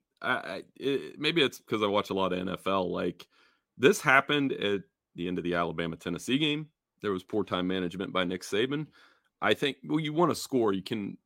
I, I it, maybe it's because I watch a lot of NFL. Like this happened at the end of the Alabama Tennessee game, there was poor time management by Nick Saban. I think, well, you want to score, you can,